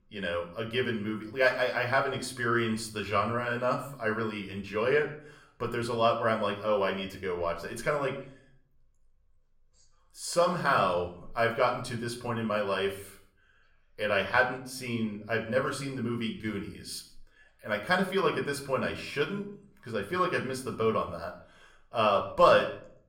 you know, a given movie, like, I, I haven't experienced the genre enough. I really enjoy it. But there's a lot where I'm like, oh, I need to go watch that. It's kind of like somehow I've gotten to this point in my life, and I hadn't seen. I've never seen the movie Goonies, and I kind of feel like at this point I shouldn't because I feel like I've missed the boat on that. Uh, but